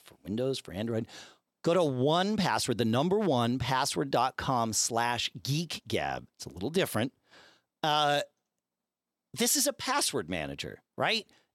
for windows for android go to one password the number one password.com slash geek gab. it's a little different uh, this is a password manager right